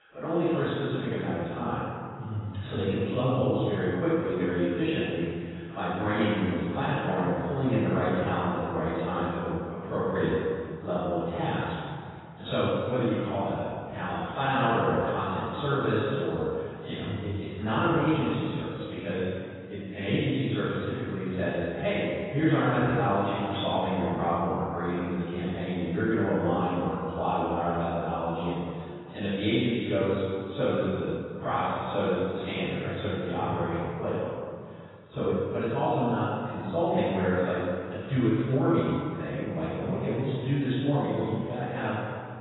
but only for a specific amount of time. Mm-hmm. So they can plug holes very quickly, very efficiently by bringing in this platform and pulling in the right talent at the right time to the appropriate level of task. And so, whether you call that a talent cloud or a content service, or, you know, mm-hmm. it, it's not an agency service because it's an agency service typically says hey here's our methodology for solving your problem or creating this campaign and you're going to align or comply with our methodology and and if the agency goes so does the process so does the standard yeah. right so does the yeah, operational yeah. playbook so it but it's also not consulting where it's like a do it for me thing like okay we'll just do this for me no you've got to have